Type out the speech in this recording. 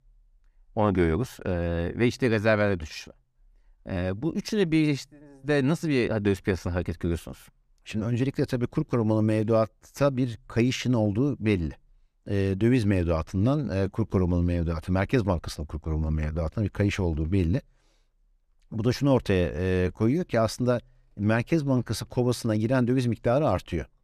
Ona görüyoruz. Ee, ve işte rezervlerde düşüş var. Ee, bu üçünü birleştirdiğinizde nasıl bir döviz piyasasına hareket görüyorsunuz? Şimdi öncelikle tabii kur korumalı mevduatta bir kayışın olduğu belli. Ee, döviz mevduatından e, kur korumalı mevduatı, Merkez Bankası'nın kur korumalı mevduatından bir kayış olduğu belli. Bu da şunu ortaya e, koyuyor ki aslında Merkez Bankası kovasına giren döviz miktarı artıyor.